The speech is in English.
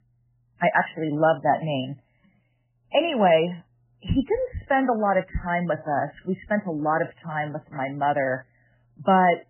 I actually love that name. Anyway, he didn't spend a lot of time with us. We spent a lot of time with my mother, but